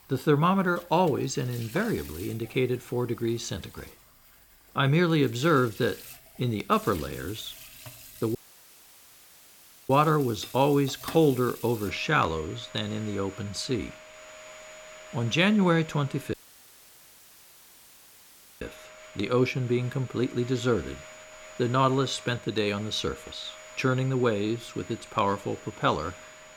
The thermometer always and invariably indicated four degrees centigrade. I merely observed that, in the upper layers, the water was always colder over shallows than in the open sea. On January 25th, the ocean being completely deserted, the Nautilus spent the day on the surface, churning the waves with its powerful propeller